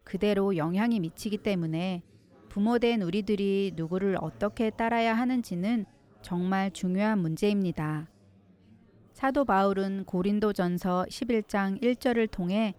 그대로 영향이 미치기 때문에 부모된 우리들이 누구를 어떻게 따라야 하는지는 정말 중요한 문제입니다. 사도 바울은 고린도 전서 11장 1절을 통해